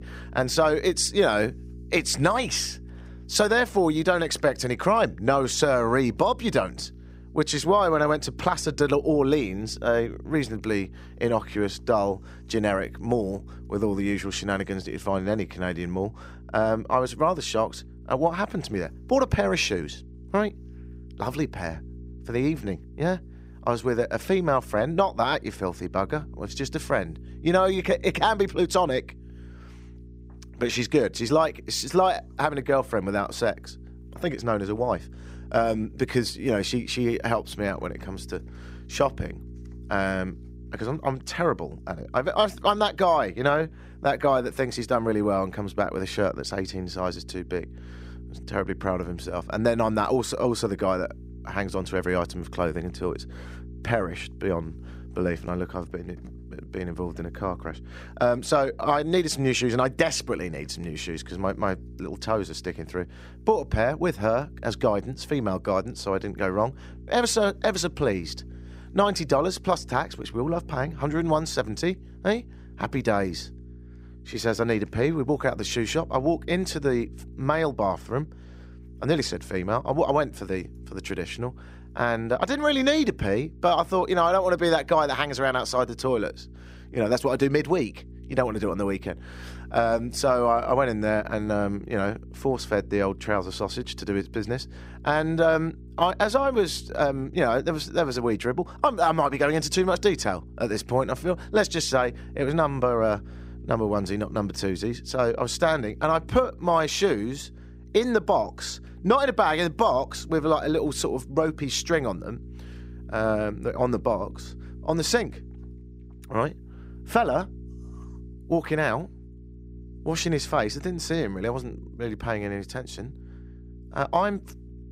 And so, it's you know, it's nice. So, therefore, you don't expect any crime. No, sirree, Bob, you don't. Which is why when I went to Plaza de Orleans, a reasonably innocuous, dull, generic mall with all the usual shenanigans that you find in any Canadian mall, um, I was rather shocked at what happened to me there. Bought a pair of shoes, right? Lovely pair for the evening. Yeah, I was with a female friend. Not that you filthy bugger. It was just a friend. You know, you can, it can be plutonic, But she's good. She's like she's like having a girlfriend without sex. I think it's known as a wife. Um, because you know she she helps me out when it comes to shopping um, because I'm I'm terrible at it I've, I've, I'm that guy you know that guy that thinks he's done really well and comes back with a shirt that's 18 sizes too big he's terribly proud of himself and then I'm that also also the guy that hangs on to every item of clothing until it's perished beyond. Belief, and I look. I've been been involved in a car crash, um so I needed some new shoes, and I desperately need some new shoes because my, my little toes are sticking through. Bought a pair with her as guidance, female guidance, so I didn't go wrong. ever so, ever so pleased, ninety dollars plus tax, which we all love paying, hundred and one seventy. Hey, eh? happy days. She says I need a pee. We walk out of the shoe shop. I walk into the male bathroom. I nearly said female. I, w- I went for the for the traditional. And I didn't really need a pee, but I thought, you know, I don't want to be that guy that hangs around outside the toilets. You know, that's what I do midweek. You don't want to do it on the weekend. Um, so I, I went in there and, um, you know, force-fed the old trouser sausage to do its business. And um, I, as I was, um, you know, there was there was a wee dribble. I'm, I might be going into too much detail at this point. I feel let's just say it was number uh, number onesies, not number twozies. So I was standing and I put my shoes in the box not in a bag in the box with like a little sort of ropey string on them um, on the box on the sink All right fella walking out washing his face i didn't see him really i wasn't really paying any attention uh, i'm